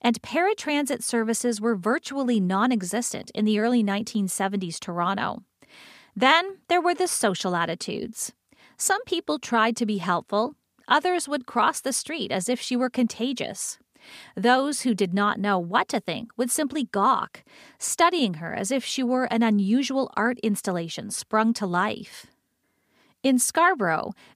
and paratransit services were virtually non existent in the early 1970s Toronto. Then there were the social attitudes. Some people tried to be helpful, others would cross the street as if she were contagious. Those who did not know what to think would simply gawk, studying her as if she were an unusual art installation sprung to life. In Scarborough,